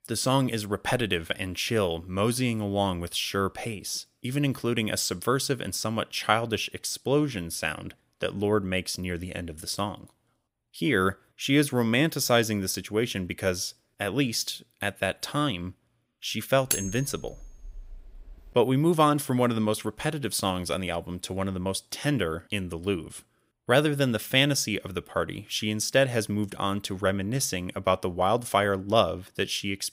The song is repetitive and chill, moseying along with sure pace, even including a subversive and somewhat childish explosion sound that Lord makes near the end of the song. Here, she is romanticizing the situation because, at least, at that time, she felt invincible. But we move on from one of the most repetitive songs on the album to one of the most tender in the Louvre. Rather than the fantasy of the party, she instead has moved on to reminiscing about the wildfire love that she